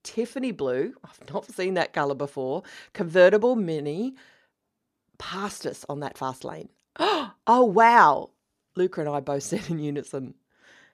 Tiffany blue, I've not seen that color before, convertible mini passed us on that fast lane. Oh, wow. Luca and I both said in unison.